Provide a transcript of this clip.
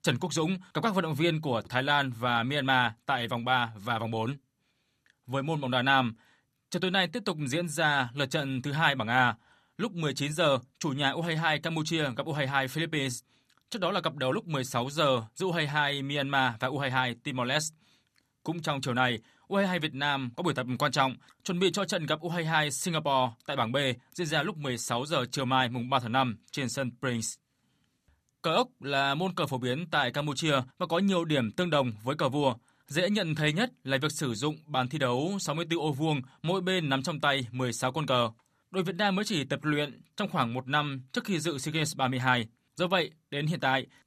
Trần Quốc Dũng gặp các vận động viên của Thái Lan và Myanmar tại vòng 3 và vòng 4. Với môn bóng đá nam, cho tối nay tiếp tục diễn ra lượt trận thứ hai bảng A. Lúc 19 giờ, chủ nhà U22 Campuchia gặp U22 Philippines. Trước đó là cặp đầu lúc 16 giờ giữa U22 Myanmar và U22 Timor Leste. Cũng trong chiều này, U22 Việt Nam có buổi tập quan trọng chuẩn bị cho trận gặp U22 Singapore tại bảng B diễn ra lúc 16 giờ chiều mai mùng 3 tháng 5 trên sân Prince. Cờ ốc là môn cờ phổ biến tại Campuchia và có nhiều điểm tương đồng với cờ vua. Dễ nhận thấy nhất là việc sử dụng bàn thi đấu 64 ô vuông, mỗi bên nắm trong tay 16 con cờ. Đội Việt Nam mới chỉ tập luyện trong khoảng một năm trước khi dự SEA Games 32. Do vậy, đến hiện tại,